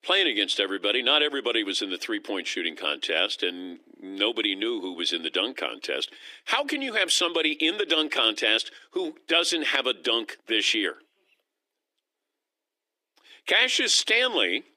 playing against everybody. Not everybody was in the three point shooting contest, and nobody knew who was in the dunk contest. How can you have somebody in the dunk contest who doesn't have a dunk this year? Cassius Stanley